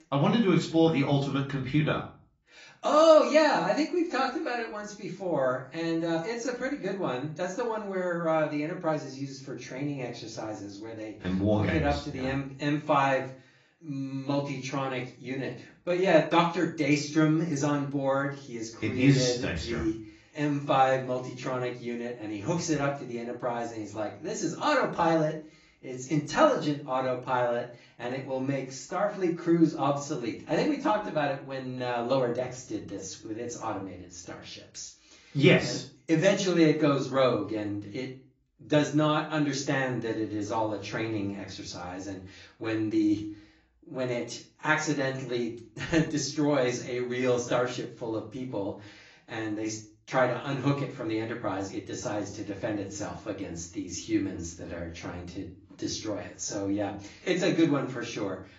I wanted to explore The Ultimate Computer. Oh, yeah. I think we've talked about it once before, and uh, it's a pretty good one. That's the one where uh, the Enterprise is used for training exercises, where they and war hook games. it up to the yeah. M- M5... Multitronic unit. But yeah, Dr. Daystrom is on board. He has created is the M5 multitronic unit and he hooks it up to the Enterprise and he's like, this is autopilot. It's intelligent autopilot and it will make Starfleet crews obsolete. I think we talked about it when uh, Lower Decks did this with its automated starships. Yes. And eventually it goes rogue and it does not understand that it is all a training exercise. And when the when it accidentally destroys a real starship full of people, and they try to unhook it from the Enterprise, it decides to defend itself against these humans that are trying to destroy it. So yeah, it's a good one for sure.